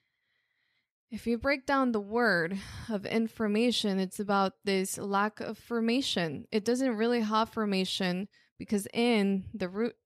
if you break down the word of information, it's about this lack of formation. It doesn't really have formation because in, the root